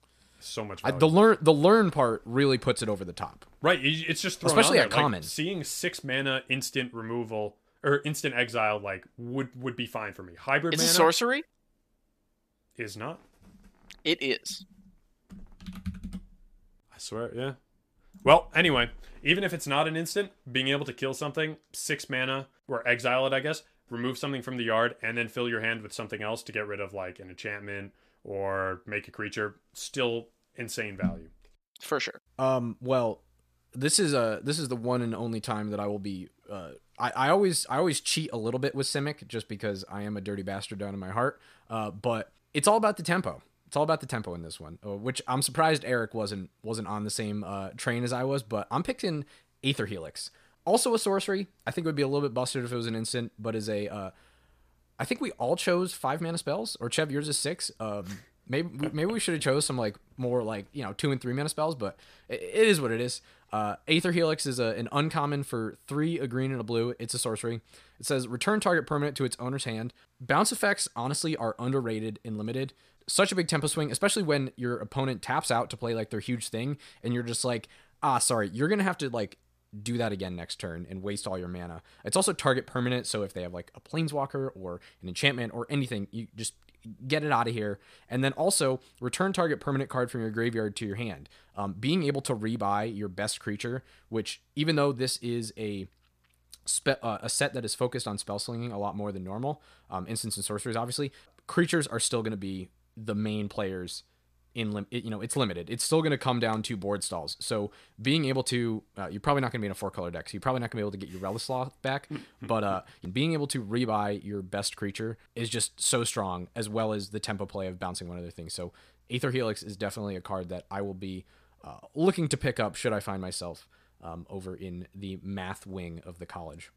So much. Value. I, the learn the learn part really puts it over the top. Right. It's just especially out. at like common. Seeing six mana instant removal or instant exile like would would be fine for me. Hybrid it's mana. Is it sorcery? is not it is I swear yeah well anyway even if it's not an instant being able to kill something six mana or exile it I guess remove something from the yard and then fill your hand with something else to get rid of like an enchantment or make a creature still insane value for sure um well this is a this is the one and only time that I will be uh, I I always I always cheat a little bit with simic just because I am a dirty bastard down in my heart uh but it's all about the tempo. It's all about the tempo in this one, which I'm surprised Eric wasn't wasn't on the same uh, train as I was. But I'm picking Aether Helix, also a sorcery. I think it would be a little bit busted if it was an instant. But is a, uh a, I think we all chose five mana spells. Or Chev, yours is six. Uh, maybe maybe we should have chose some like more like you know two and three mana spells. But it, it is what it is. Uh, Aether Helix is a, an uncommon for three, a green, and a blue. It's a sorcery. It says return target permanent to its owner's hand. Bounce effects, honestly, are underrated and limited. Such a big tempo swing, especially when your opponent taps out to play like their huge thing, and you're just like, ah, sorry, you're going to have to like. Do that again next turn and waste all your mana. It's also target permanent, so if they have like a planeswalker or an enchantment or anything, you just get it out of here. And then also return target permanent card from your graveyard to your hand. Um, being able to rebuy your best creature, which even though this is a spe- uh, a set that is focused on spell slinging a lot more than normal, um, instants and sorceries, obviously creatures are still going to be the main players in, lim- it, you know it's limited it's still going to come down to board stalls so being able to uh, you're probably not going to be in a four color deck so you're probably not gonna be able to get your Relislaw back but uh being able to rebuy your best creature is just so strong as well as the tempo play of bouncing one other thing so Aether helix is definitely a card that i will be uh, looking to pick up should i find myself um, over in the math wing of the college